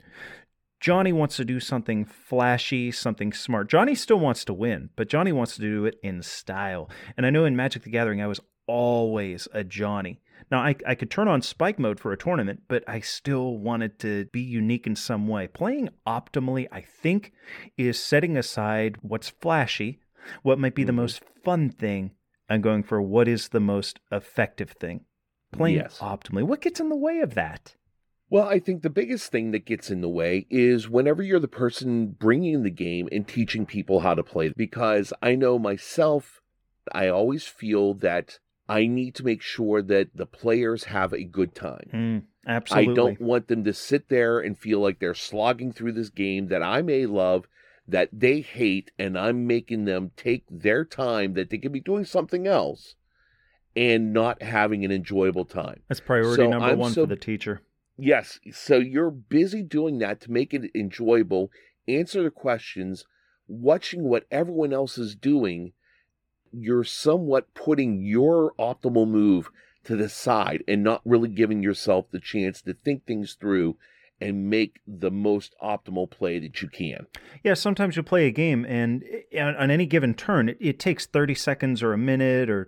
Johnny wants to do something flashy, something smart. Johnny still wants to win, but Johnny wants to do it in style. And I know in Magic the Gathering, I was always a Johnny. Now I I could turn on spike mode for a tournament, but I still want it to be unique in some way. Playing optimally, I think, is setting aside what's flashy, what might be the most fun thing, and going for what is the most effective thing. Playing yes. optimally. What gets in the way of that? Well, I think the biggest thing that gets in the way is whenever you're the person bringing the game and teaching people how to play because I know myself, I always feel that I need to make sure that the players have a good time. Mm, absolutely. I don't want them to sit there and feel like they're slogging through this game that I may love, that they hate, and I'm making them take their time that they could be doing something else and not having an enjoyable time. That's priority so number I'm one so, for the teacher. Yes. So you're busy doing that to make it enjoyable, answer the questions, watching what everyone else is doing you're somewhat putting your optimal move to the side and not really giving yourself the chance to think things through and make the most optimal play that you can yeah sometimes you play a game and on any given turn it takes 30 seconds or a minute or